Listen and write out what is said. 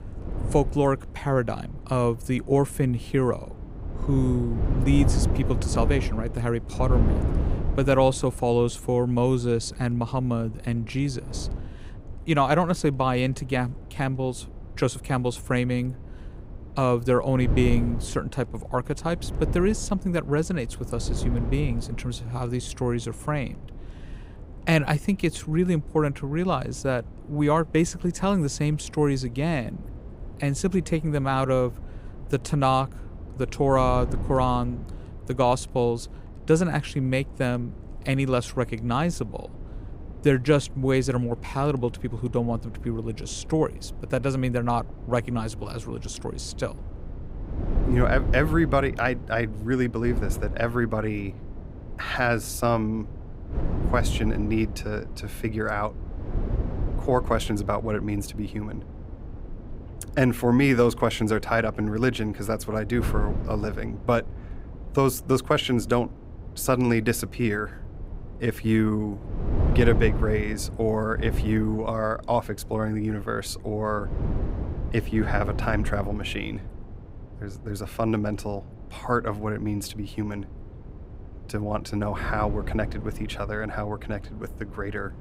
folkloric paradigm of the orphan hero who leads his people to salvation, right the Harry Potter myth, but that also follows for Moses and Muhammad and Jesus. You know I don't necessarily buy into Campbell's Joseph Campbell's framing of there only being certain type of archetypes, but there is something that resonates with us as human beings in terms of how these stories are framed. And I think it's really important to realize that we are basically telling the same stories again and simply taking them out of the Tanakh, the torah the quran the gospels doesn't actually make them any less recognizable they're just ways that are more palatable to people who don't want them to be religious stories but that doesn't mean they're not recognizable as religious stories still you know everybody i, I really believe this that everybody has some question and need to, to figure out core questions about what it means to be human and for me, those questions are tied up in religion because that's what I do for a living. But those, those questions don't suddenly disappear if you get a big raise or if you are off exploring the universe or if you have a time travel machine. There's, there's a fundamental part of what it means to be human, to want to know how we're connected with each other and how we're connected with the greater